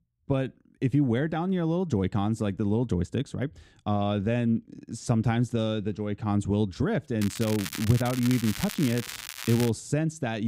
but if you wear down your little Joy Cons, like the little joysticks, right, uh, then sometimes the the Joy Cons will drift, and so without you even touching it, it will sense that